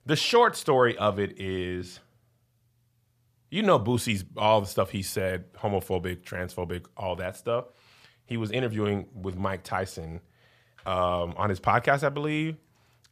the short story of it is you know Boosie's all the stuff he said: homophobic, transphobic, all that stuff. He was interviewing with Mike Tyson um on his podcast, I believe.